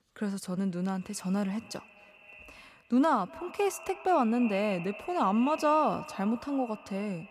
그래서 저는 누나한테 전화를 했죠. 누나, 폰 케이스 택배 왔는데 내 폰에 안 맞아. 잘못한 것 같아.